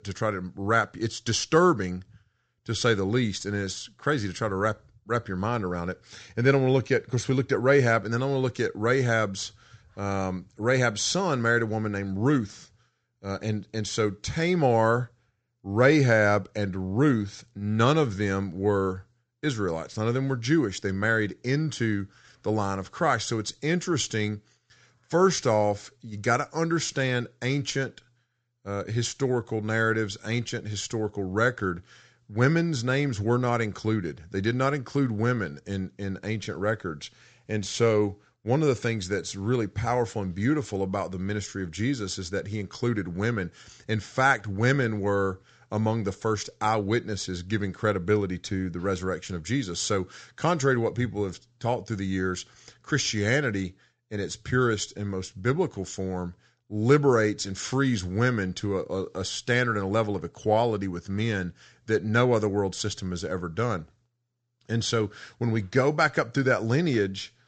to try to wrap. It's disturbing, to say the least, and it's crazy to try to wrap wrap your mind around it. And then I want to look at. Of course, we looked at Rahab, and then I want to look at Rahab's um, Rahab's son married a woman named Ruth, uh, and and so Tamar, Rahab, and Ruth. None of them were. Israelites. None of them were Jewish. They married into the line of Christ. So it's interesting. First off, you got to understand ancient uh, historical narratives, ancient historical record. Women's names were not included. They did not include women in in ancient records. And so, one of the things that's really powerful and beautiful about the ministry of Jesus is that he included women. In fact, women were among the first eyewitnesses giving credibility to the resurrection of jesus so contrary to what people have taught through the years christianity in its purest and most biblical form liberates and frees women to a, a, a standard and a level of equality with men that no other world system has ever done and so when we go back up through that lineage